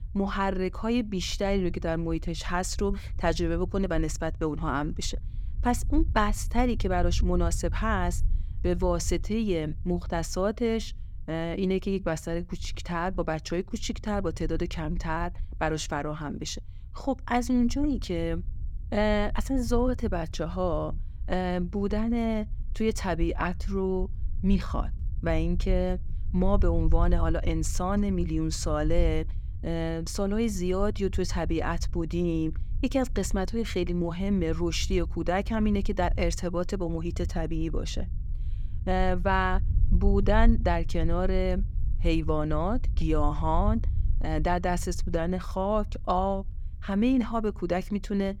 محرک های بیشتری رو که در محیطش هست رو تجربه بکنه و نسبت به اونها هم بشه پس اون بستری که براش مناسب هست به واسطه مختصاتش اینه که یک بستر کوچکتر با بچه های کوچکتر با تعداد کمتر براش فراهم بشه خب از اونجایی که اصلا ذات بچه ها بودن توی طبیعت رو میخواد و اینکه ما به عنوان حالا انسان میلیون ساله سالهای زیاد یا تو طبیعت بودیم یکی از قسمت های خیلی مهم رشدی و کودک هم اینه که در ارتباط با محیط طبیعی باشه و بودن در کنار حیوانات، گیاهان، در دسترس بودن خاک، آب همه اینها به کودک میتونه